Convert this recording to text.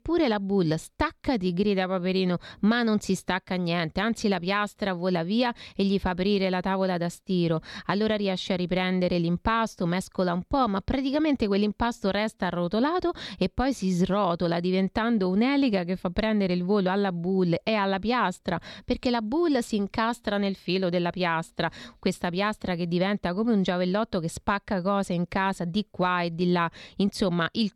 la bulla stacca di grida paperino ma non si stacca niente anzi la piastra vola via e gli fa aprire la tavola da stiro allora riesce a riprendere l'impasto mescola un po ma praticamente quell'impasto resta arrotolato e poi si srotola diventando un Un'elica che fa prendere il volo alla bull e alla piastra perché la bull si incastra nel filo della piastra. Questa piastra che diventa come un giavellotto che spacca cose in casa di qua e di là. Insomma, il